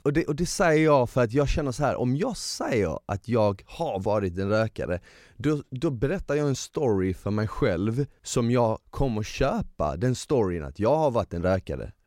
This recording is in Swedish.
och det, och det säger jag för att jag känner så här, om jag säger att jag har varit en rökare Då, då berättar jag en story för mig själv, som jag kommer att köpa den storyn att jag har varit en rökare